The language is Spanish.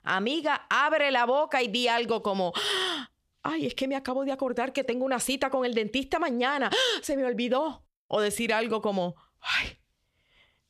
amiga, abre la boca y di algo como ¡Ah! Ay, es que me acabo de acordar que tengo una cita con el dentista mañana. ¡Ah! Se me olvidó. O decir algo como, ay.